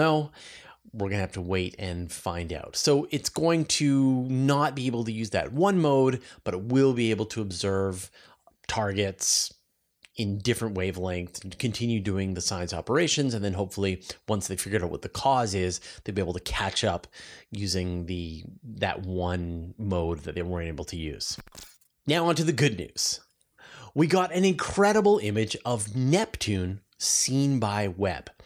We're gonna to have to wait and find out. So it's going to not be able to use that one mode, but it will be able to observe targets in different wavelengths and continue doing the science operations, and then hopefully, once they figured out what the cause is, they'll be able to catch up using the, that one mode that they weren't able to use. Now onto the good news. We got an incredible image of Neptune seen by Webb.